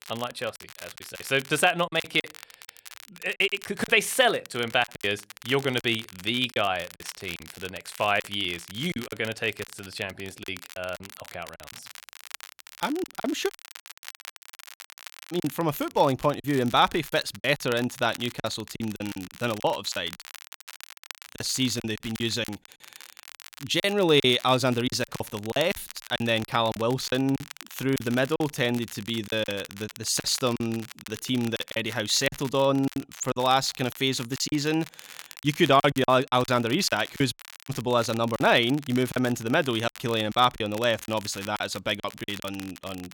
unlike Chelsea, as we say. So, does that not make it? it, it could they sell it to Mbappé as you're going to be the guy at this team for the next five years? You are going to take us to the Champions League um, knockout rounds. I'm I'm sure mean, from a footballing point of view, Mbappé fits better into that Newcastle team than than a lot of sides. this season they've been using. Generally, Alexander Isak off the left, and then Callum Wilson through the middle tended to be the the, the system, the team that Eddie House settled on for the last kind of phase of the season. You could argue Alexander Isak, who is comfortable as a number nine, you move him into the middle. You have Kylian Mbappé on the left, and obviously that is a big upgrade on on